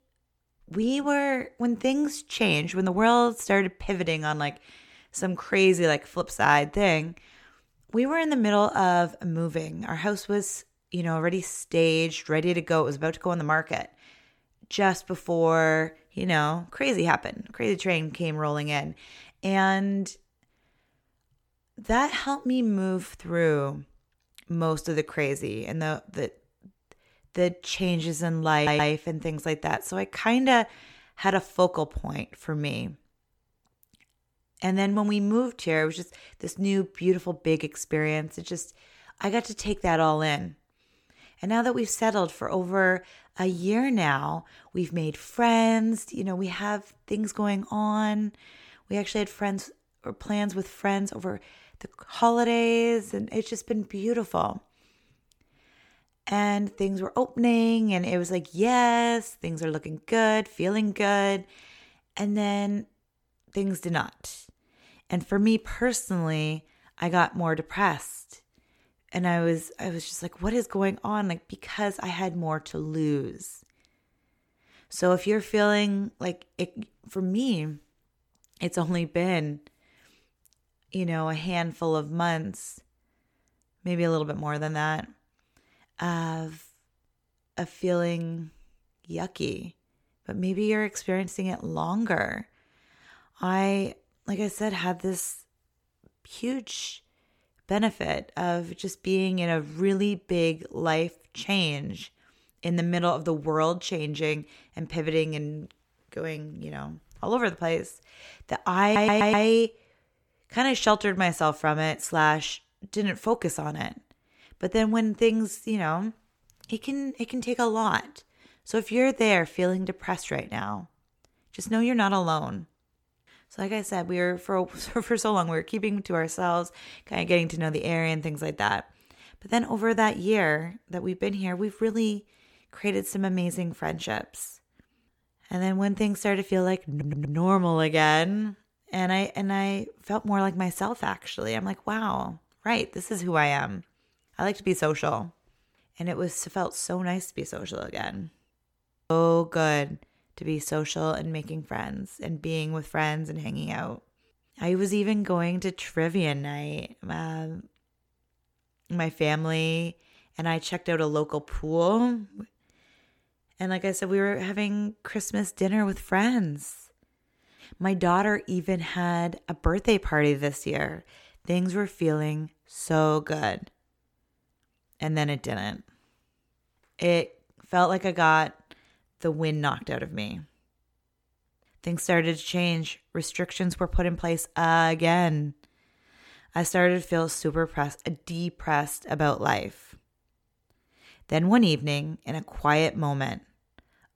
we were when things changed when the world started pivoting on like some crazy like flip side thing we were in the middle of moving our house was you know, already staged, ready to go. It was about to go on the market, just before you know, crazy happened. Crazy train came rolling in, and that helped me move through most of the crazy and the the, the changes in life and things like that. So I kind of had a focal point for me. And then when we moved here, it was just this new, beautiful, big experience. It just, I got to take that all in. And now that we've settled for over a year now, we've made friends. You know, we have things going on. We actually had friends or plans with friends over the holidays, and it's just been beautiful. And things were opening, and it was like, yes, things are looking good, feeling good. And then things did not. And for me personally, I got more depressed and i was i was just like what is going on like because i had more to lose so if you're feeling like it for me it's only been you know a handful of months maybe a little bit more than that of a feeling yucky but maybe you're experiencing it longer i like i said had this huge benefit of just being in a really big life change in the middle of the world changing and pivoting and going you know all over the place that i kind of sheltered myself from it slash didn't focus on it but then when things you know it can it can take a lot so if you're there feeling depressed right now just know you're not alone so like I said we were for for so long we were keeping to ourselves kind of getting to know the area and things like that. But then over that year that we've been here we've really created some amazing friendships. And then when things started to feel like normal again and I and I felt more like myself actually. I'm like, wow, right, this is who I am. I like to be social. And it was it felt so nice to be social again. Oh so good. To be social and making friends and being with friends and hanging out. I was even going to Trivia night. Uh, my family and I checked out a local pool. And like I said, we were having Christmas dinner with friends. My daughter even had a birthday party this year. Things were feeling so good. And then it didn't. It felt like I got. The wind knocked out of me. Things started to change. Restrictions were put in place again. I started to feel super depressed, depressed about life. Then one evening, in a quiet moment,